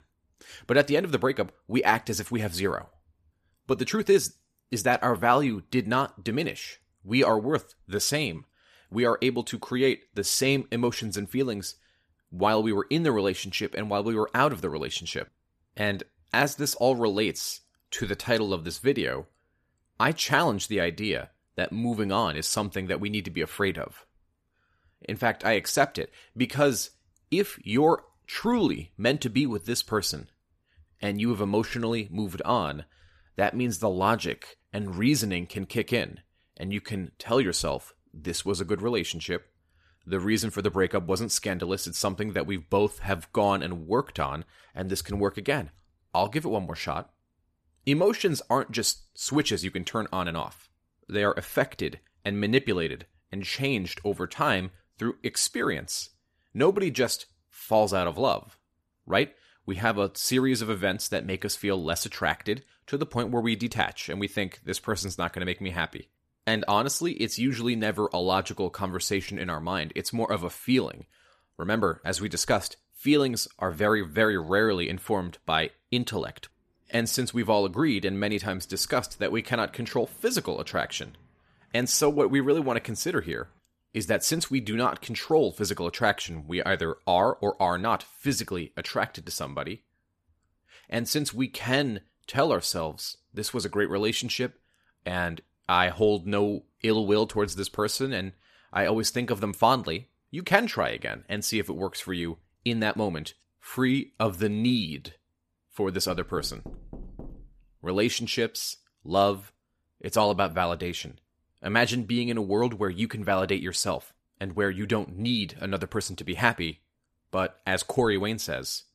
but at the end of the breakup we act as if we have 0 but the truth is is that our value did not diminish we are worth the same we are able to create the same emotions and feelings while we were in the relationship and while we were out of the relationship and as this all relates to the title of this video i challenge the idea that moving on is something that we need to be afraid of in fact, I accept it because if you're truly meant to be with this person and you have emotionally moved on, that means the logic and reasoning can kick in and you can tell yourself this was a good relationship, the reason for the breakup wasn't scandalous, it's something that we've both have gone and worked on and this can work again. I'll give it one more shot. Emotions aren't just switches you can turn on and off. They are affected and manipulated and changed over time. Through experience. Nobody just falls out of love, right? We have a series of events that make us feel less attracted to the point where we detach and we think, this person's not gonna make me happy. And honestly, it's usually never a logical conversation in our mind. It's more of a feeling. Remember, as we discussed, feelings are very, very rarely informed by intellect. And since we've all agreed and many times discussed that we cannot control physical attraction, and so what we really wanna consider here. Is that since we do not control physical attraction, we either are or are not physically attracted to somebody. And since we can tell ourselves this was a great relationship and I hold no ill will towards this person and I always think of them fondly, you can try again and see if it works for you in that moment, free of the need for this other person. Relationships, love, it's all about validation. Imagine being in a world where you can validate yourself and where you don't need another person to be happy, but as Corey Wayne says,